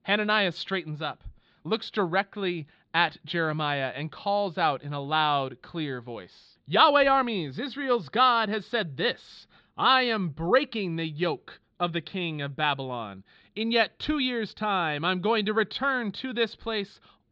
Hananiah straightens up. Looks directly at Jeremiah and calls out in a loud, clear voice Yahweh armies, Israel's God, has said this I am breaking the yoke of the king of Babylon. In yet two years' time, I'm going to return to this place.